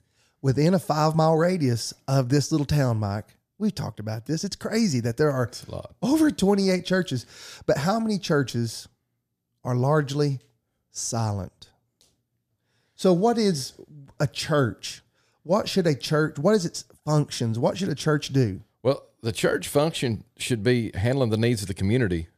within a five mile radius of this little town, Mike. We've talked about this. It's crazy that there are a lot. over 28 churches. But how many churches are largely silent. So what is a church? What should a church, what is its functions, what should a church do? Well the church function should be handling the needs of the community,